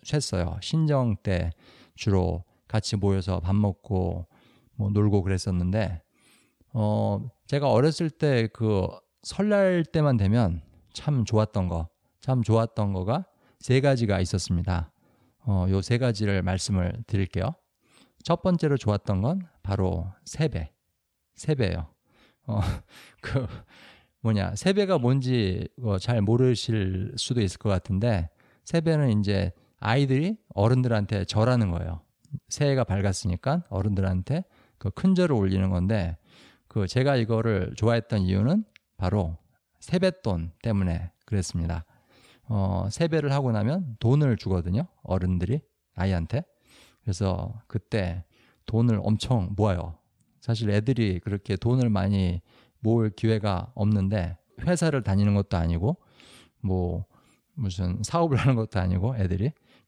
샜어요. 신정 때 주로 같이 모여서 밥 먹고, 뭐, 놀고 그랬었는데, 어, 제가 어렸을 때그 설날 때만 되면 참 좋았던 거, 참 좋았던 거가 세 가지가 있었습니다. 어, 요세 가지를 말씀을 드릴게요. 첫 번째로 좋았던 건, 바로, 세배. 세배요. 어, 그, 뭐냐. 세배가 뭔지 잘 모르실 수도 있을 것 같은데, 세배는 이제 아이들이 어른들한테 절하는 거예요. 새해가 밝았으니까 어른들한테 그큰 절을 올리는 건데, 그, 제가 이거를 좋아했던 이유는 바로 세뱃돈 때문에 그랬습니다. 어, 세배를 하고 나면 돈을 주거든요. 어른들이, 아이한테. 그래서 그때, 돈을 엄청 모아요. 사실 애들이 그렇게 돈을 많이 모을 기회가 없는데, 회사를 다니는 것도 아니고, 뭐, 무슨 사업을 하는 것도 아니고, 애들이.